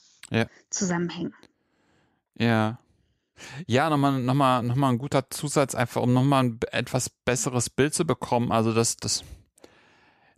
ja. Zusammenhängen. Ja. Ja, nochmal, noch mal ein guter Zusatz, einfach um nochmal ein etwas besseres Bild zu bekommen. Also, dass, das